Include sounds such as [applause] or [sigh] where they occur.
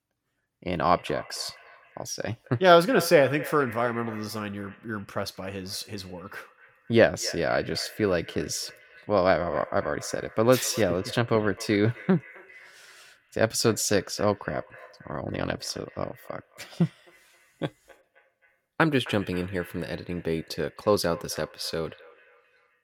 in objects, I'll say. Yeah, I was gonna say I think for environmental design you're you're impressed by his his work. Yes, yeah. I just feel like his well, I, I've already said it. But let's yeah, let's [laughs] jump over to, to episode six. Oh crap. We're only on episode oh fuck. [laughs] I'm just jumping in here from the editing bait to close out this episode.